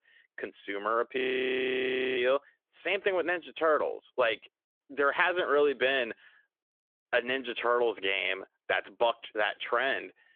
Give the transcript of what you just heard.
consumer appeal. Same thing with Ninja Turtles. Like, there hasn't really been a Ninja Turtles game that's bucked that trend.